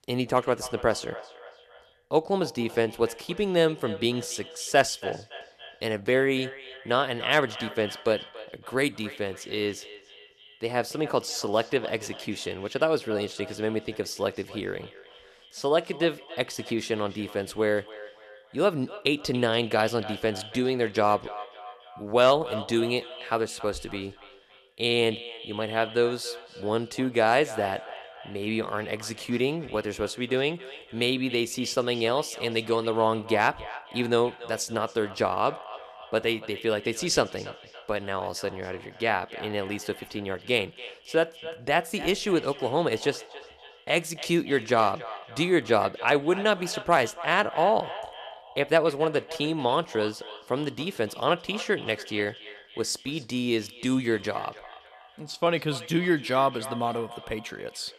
and he talked about this in the presser Oklahoma's defense, what's keeping them from being successful in a very, not an average defense, but a great defense is. They have something called selective execution, which I thought was really interesting because it made me think of selective hearing. Selective execution on defense, where you have eight to nine guys on defense doing their job well and doing it how they're supposed to be. And you might have those one, two guys that maybe aren't executing what they're supposed to be doing. Maybe they see something else and they go in the wrong gap, even though that's not their job, but they they feel like they see something. But now all of a sudden you're out of your gap in at least a 15 yard gain. So that's, that's the issue with Oklahoma. It's just execute your job, do your job. I would not be surprised at all if that was one of the team mantras from the defense on a T shirt next year with speed D is do your job. It's funny because do your job is the motto of the Patriots.